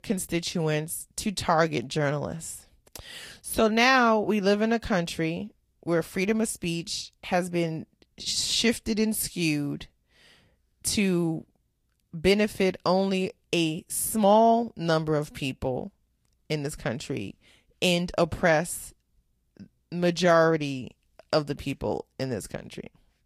constituents to target journalists. So now we live in a country where freedom of speech has been shifted and skewed to benefit only a small number of people in this country and oppress majority of the people in this country